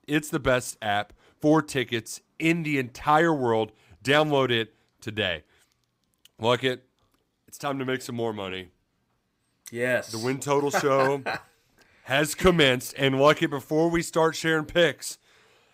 It's the best app for tickets in the entire world. Download it today. Lucky, it's time to make some more money. Yes. The Win Total Show has commenced. And Lucky, before we start sharing picks,